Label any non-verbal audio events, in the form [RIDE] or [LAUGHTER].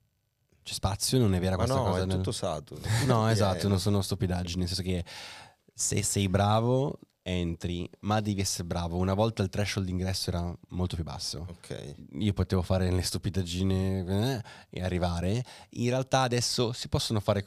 C'è spazio, non è vera Ma questa no, cosa è nel... No, [RIDE] no esatto, è tutto saturno No, esatto, non sono stupidaggini, nel senso che se sei bravo entri, ma devi essere bravo. Una volta il threshold d'ingresso era molto più basso, okay. io potevo fare le stupidaggine e arrivare. In realtà adesso si possono fare